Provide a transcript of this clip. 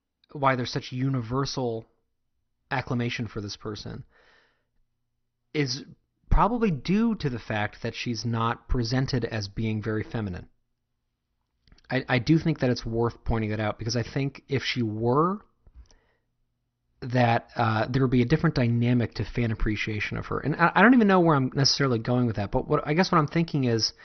why there's such universal acclamation for this person, is probably due to the fact that she's not presented as being very feminine. I, I do think that it's worth pointing that out because I think if she were. That uh, there would be a different dynamic to fan appreciation of her, and I, I don't even know where I'm necessarily going with that. But what I guess what I'm thinking is,